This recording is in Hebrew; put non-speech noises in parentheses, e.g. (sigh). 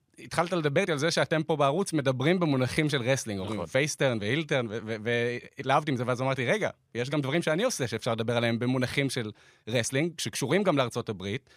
התחלת לדבר איתי על זה שאתם פה בערוץ מדברים במונחים של רסלינג, נכון. (אורים) פייסטרן ואילטרן, והתלהבתי מזה, ואז אמרתי, רגע, יש גם דברים שאני עושה שאפשר לדבר עליהם במונחים של רסלינג, שקשורים גם לארצות הברית.